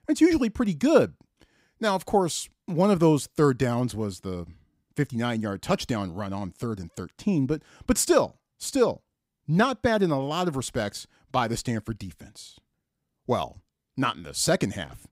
usually pretty good. Now, of course, one of those third downs was the 59-yard touchdown run on third and thirteen, but but still, still not bad in a lot of respects by the Stanford defense. Well. Not in the second half,